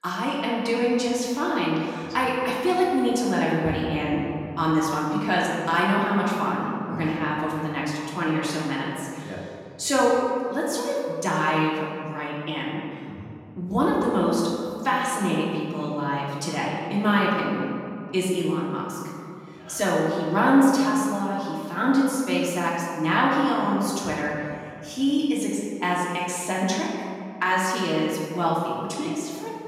I am doing just fine. I, I feel like we need to let everybody in on this one because I know how much fun we're yeah. going to have over the next 20 or so minutes. Yeah. So let's sort of dive right in. Mm-hmm. One of the most fascinating people alive today, in my opinion, is Elon Musk. Yeah. So he runs Tesla, he founded SpaceX, now he owns Twitter. He is ex- as eccentric. As he is wealthy, which makes for an